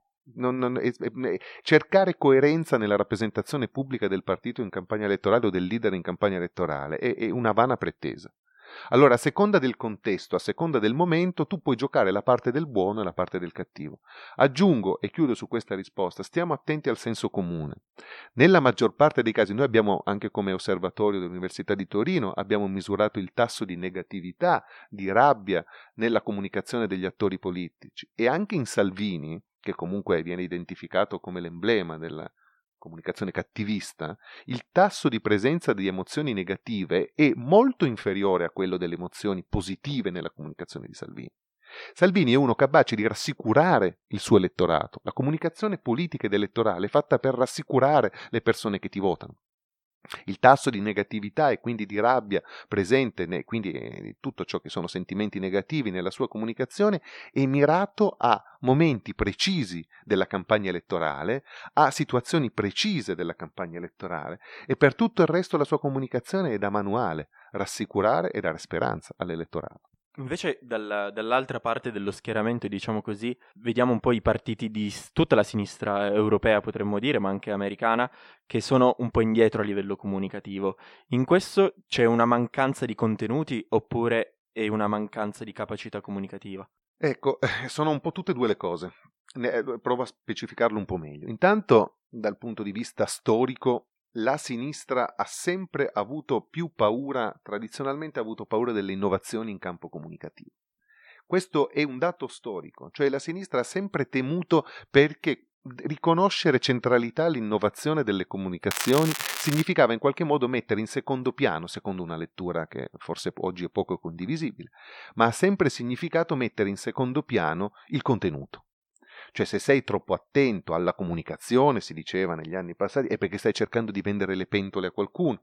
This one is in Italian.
Non, non, eh, eh, eh, cercare coerenza nella rappresentazione pubblica del partito in campagna elettorale o del leader in campagna elettorale è, è una vana pretesa allora a seconda del contesto a seconda del momento tu puoi giocare la parte del buono e la parte del cattivo aggiungo e chiudo su questa risposta stiamo attenti al senso comune nella maggior parte dei casi noi abbiamo anche come osservatorio dell'Università di Torino abbiamo misurato il tasso di negatività di rabbia nella comunicazione degli attori politici e anche in Salvini che comunque viene identificato come l'emblema della comunicazione cattivista, il tasso di presenza di emozioni negative è molto inferiore a quello delle emozioni positive nella comunicazione di Salvini. Salvini è uno capace di rassicurare il suo elettorato, la comunicazione politica ed elettorale è fatta per rassicurare le persone che ti votano. Il tasso di negatività e quindi di rabbia presente, nei, quindi eh, tutto ciò che sono sentimenti negativi nella sua comunicazione, è mirato a momenti precisi della campagna elettorale, a situazioni precise della campagna elettorale e per tutto il resto la sua comunicazione è da manuale rassicurare e dare speranza all'elettorato. Invece dalla, dall'altra parte dello schieramento, diciamo così, vediamo un po' i partiti di tutta la sinistra europea, potremmo dire, ma anche americana, che sono un po' indietro a livello comunicativo. In questo c'è una mancanza di contenuti oppure è una mancanza di capacità comunicativa? Ecco, sono un po' tutte e due le cose. Ne, provo a specificarlo un po' meglio. Intanto, dal punto di vista storico... La sinistra ha sempre avuto più paura, tradizionalmente ha avuto paura delle innovazioni in campo comunicativo. Questo è un dato storico, cioè la sinistra ha sempre temuto perché riconoscere centralità all'innovazione delle comunicazioni significava in qualche modo mettere in secondo piano, secondo una lettura che forse oggi è poco condivisibile, ma ha sempre significato mettere in secondo piano il contenuto cioè se sei troppo attento alla comunicazione, si diceva negli anni passati, è perché stai cercando di vendere le pentole a qualcuno,